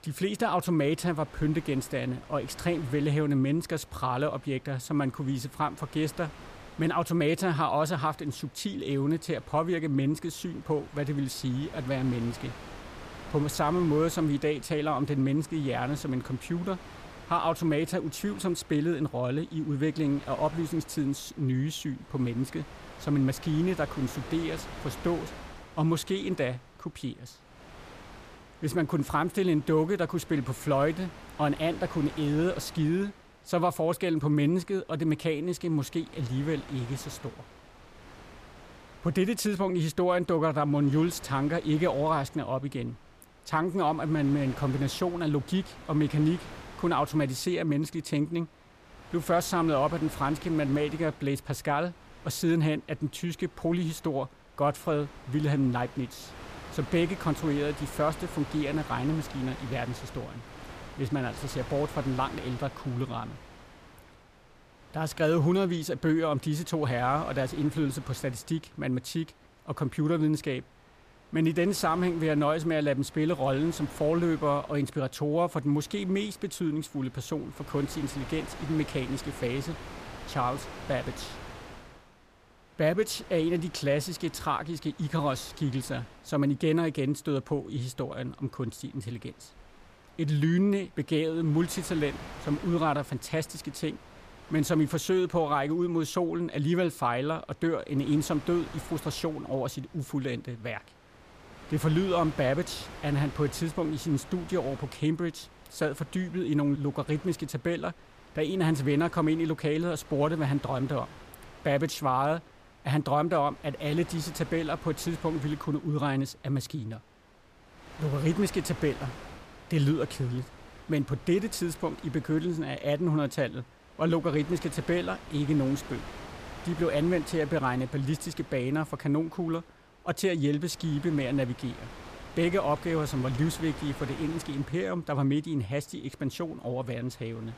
De fleste automater var pyntegenstande og ekstremt velhævende menneskers objekter, som man kunne vise frem for gæster, men automater har også haft en subtil evne til at påvirke menneskets syn på, hvad det vil sige at være menneske. På samme måde som vi i dag taler om den menneskelige hjerne som en computer, har automata utvivlsomt spillet en rolle i udviklingen af oplysningstidens nye syn på mennesket som en maskine, der kunne studeres, forstås og måske endda kopieres. Hvis man kunne fremstille en dukke, der kunne spille på fløjte og en and, der kunne æde og skide, så var forskellen på mennesket og det mekaniske måske alligevel ikke så stor. På dette tidspunkt i historien dukker Ramon Jules tanker ikke overraskende op igen. Tanken om, at man med en kombination af logik og mekanik kunne automatisere menneskelig tænkning, blev først samlet op af den franske matematiker Blaise Pascal, og sidenhen af den tyske polyhistor Gottfried Wilhelm Leibniz, som begge konstruerede de første fungerende regnemaskiner i verdenshistorien, hvis man altså ser bort fra den langt ældre kugleramme. Der er skrevet hundredvis af bøger om disse to herrer og deres indflydelse på statistik, matematik og computervidenskab, men i denne sammenhæng vil jeg nøjes med at lade dem spille rollen som forløber og inspiratorer for den måske mest betydningsfulde person for kunstig intelligens i den mekaniske fase, Charles Babbage. Babbage er en af de klassiske, tragiske Ikaros skikkelser, som man igen og igen støder på i historien om kunstig intelligens. Et lynende, begavet, multitalent, som udretter fantastiske ting, men som i forsøget på at række ud mod solen alligevel fejler og dør en ensom død i frustration over sit ufuldendte værk. Det forlyder om Babbage, at han på et tidspunkt i sin studieår på Cambridge sad fordybet i nogle logaritmiske tabeller, da en af hans venner kom ind i lokalet og spurgte, hvad han drømte om. Babbage svarede, at han drømte om, at alle disse tabeller på et tidspunkt ville kunne udregnes af maskiner. Logaritmiske tabeller, det lyder kedeligt, men på dette tidspunkt i begyndelsen af 1800-tallet var logaritmiske tabeller ikke nogen spøg. De blev anvendt til at beregne ballistiske baner for kanonkugler og til at hjælpe skibe med at navigere. Begge opgaver, som var livsvigtige for det engelske imperium, der var midt i en hastig ekspansion over verdenshavene.